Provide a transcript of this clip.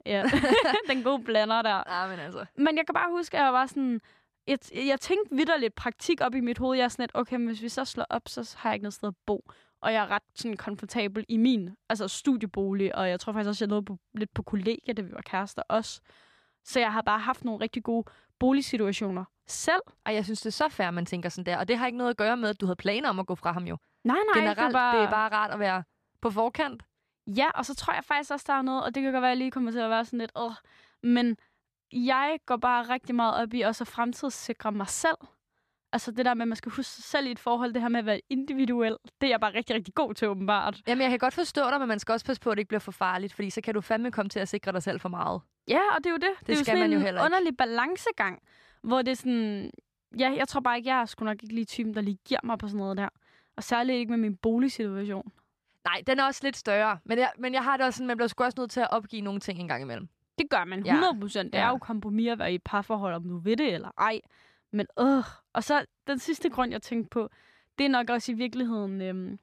Ja. den gode blander der. Nej, men, altså. men, jeg kan bare huske, at jeg var sådan... Et... Jeg, tænkte vidt lidt praktik op i mit hoved. Jeg er sådan, at, okay, hvis vi så slår op, så har jeg ikke noget sted at bo. Og jeg er ret sådan komfortabel i min altså studiebolig, og jeg tror faktisk også, jeg nåede lidt på kollega, da vi var kærester også. Så jeg har bare haft nogle rigtig gode boligsituationer selv. Og jeg synes, det er så fair, at man tænker sådan der. Og det har ikke noget at gøre med, at du havde planer om at gå fra ham jo. Nej, nej, Generelt, er bare... Det er bare rart at være på forkant. Ja, og så tror jeg faktisk også, der er noget, og det kan godt være, at jeg lige kommer til at være sådan lidt. Ugh. Men jeg går bare rigtig meget op i også at fremtidssikre mig selv. Altså det der med, at man skal huske sig selv i et forhold, det her med at være individuel, det er jeg bare rigtig, rigtig god til åbenbart. Jamen jeg kan godt forstå dig, men man skal også passe på, at det ikke bliver for farligt, fordi så kan du fandme komme til at sikre dig selv for meget. Ja, og det er jo det. Det, det er skal jo sådan man en jo heller ikke. underlig balancegang, hvor det er sådan. Ja, jeg tror bare ikke, jeg skulle nok ikke lige typen, der lige giver mig på sådan noget der. Og særligt ikke med min boligsituation. Nej, den er også lidt større. Men jeg, men jeg har det også man bliver også nødt til at opgive nogle ting en gang imellem. Det gør man ja. 100%. Det er ja. jo kompromis at være i et parforhold, om du ved det eller ej. Men øh. Og så den sidste grund, jeg tænkte på, det er nok også i virkeligheden øhm,